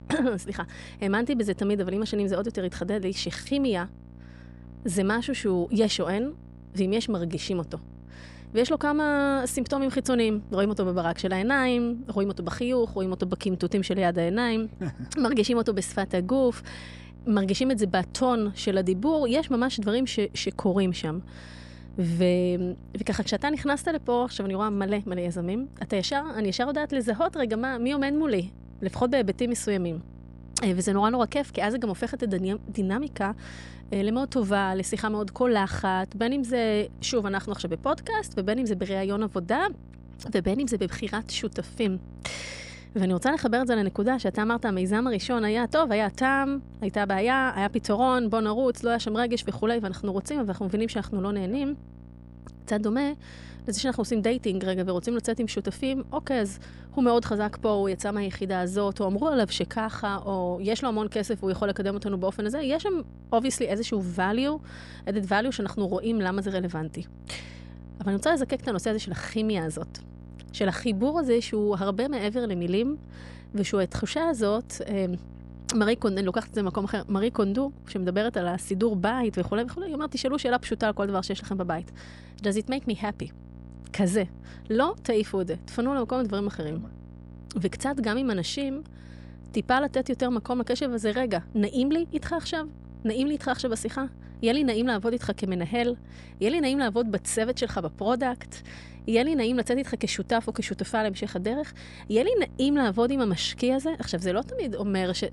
סליחה, האמנתי בזה תמיד, אבל עם השנים זה עוד יותר התחדד לי שכימיה זה משהו שהוא יש או אין, ואם יש מרגישים אותו. ויש לו כמה סימפטומים חיצוניים, רואים אותו בברק של העיניים, רואים אותו בחיוך, רואים אותו של יד העיניים, מרגישים אותו בשפת הגוף, מרגישים את זה בטון של הדיבור, יש ממש דברים ש- שקורים שם. ו- וככה, כשאתה נכנסת לפה, עכשיו אני רואה מלא מלא יזמים, אתה ישר, אני ישר יודעת לזהות רגע מה, מי עומד מולי, לפחות בהיבטים מסוימים. וזה נורא נורא כיף, כי אז זה גם הופך את הדינמיקה למאוד טובה, לשיחה מאוד קולחת, בין אם זה, שוב, אנחנו עכשיו בפודקאסט, ובין אם זה בראיון עבודה, ובין אם זה בבחירת שותפים. ואני רוצה לחבר את זה לנקודה שאתה אמרת, המיזם הראשון היה, טוב, היה טעם, הייתה בעיה, היה פתרון, בוא נרוץ, לא היה שם רגש וכולי, ואנחנו רוצים, אבל אנחנו מבינים שאנחנו לא נהנים. קצת דומה לזה שאנחנו עושים דייטינג רגע ורוצים לצאת עם שותפים, אוקיי, אז הוא מאוד חזק פה, הוא יצא מהיחידה הזאת, או אמרו עליו שככה, או יש לו המון כסף, הוא יכול לקדם אותנו באופן הזה, יש שם אובייסלי איזשהו value, added value שאנחנו רואים למה זה רלוונטי. אבל אני רוצה לזקק את הנושא הזה של הכימיה הזאת, של החיבור הזה שהוא הרבה מעבר למילים, ושהתחושה הזאת, מרי קונדו, אני לוקחת את זה למקום אחר, מרי קונדו, שמדברת על הסידור בית וכולי וכולי, היא אומרת, תשאלו שאלה פשוטה על כל דבר שיש לכם בבית. does it make me happy? כזה. לא תעיפו את זה, תפנו למקום דברים אחרים. שמל. וקצת גם עם אנשים, טיפה לתת יותר מקום לקשב הזה, רגע, נעים לי איתך עכשיו? נעים לי איתך עכשיו בשיחה? יהיה לי נעים לעבוד איתך כמנהל? יהיה לי נעים לעבוד בצוות שלך, בפרודקט? יהיה לי נעים לצאת איתך כשותף או כשותפה להמשך הדרך? יהיה לי נעים לעבוד עם המשקיע הזה? עכשיו, זה לא תמיד אומר